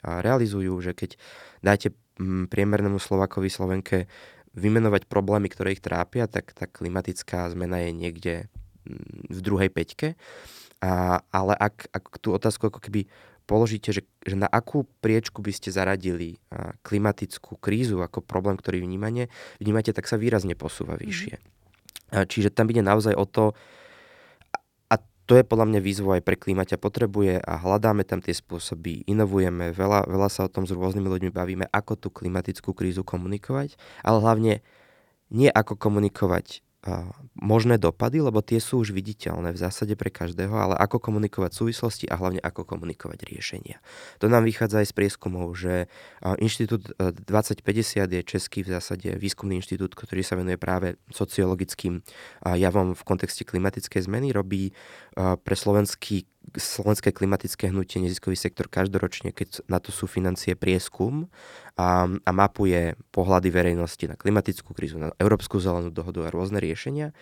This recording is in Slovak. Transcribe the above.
realizujú, že keď dáte priemernému Slovakovi, Slovenke vymenovať problémy, ktoré ich trápia, tak tá klimatická zmena je niekde v druhej peťke. A, ale ak, ak tú otázku ako keby položíte, že, že na akú priečku by ste zaradili klimatickú krízu ako problém, ktorý vnímanie, vnímate, tak sa výrazne posúva vyššie. Mm-hmm. A, čiže tam ide naozaj o to, a to je podľa mňa výzva aj pre klimaťa potrebuje a hľadáme tam tie spôsoby, inovujeme, veľa, veľa sa o tom s rôznymi ľuďmi bavíme, ako tú klimatickú krízu komunikovať, ale hlavne nie ako komunikovať možné dopady, lebo tie sú už viditeľné v zásade pre každého, ale ako komunikovať súvislosti a hlavne ako komunikovať riešenia. To nám vychádza aj z prieskumov, že Inštitút 2050 je český v zásade výskumný inštitút, ktorý sa venuje práve sociologickým javom v kontexte klimatickej zmeny, robí pre slovenský slovenské klimatické hnutie, neziskový sektor každoročne, keď na to sú financie prieskum a, a mapuje pohľady verejnosti na klimatickú krízu, na Európsku zelenú dohodu a rôzne riešenia.